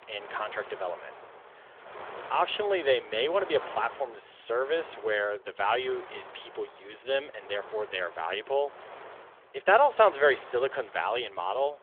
in contract development. Optionally, they may want to be a platform service where the value is people use them and therefore they are valuable. If that all sounds very Silicon Valley and model,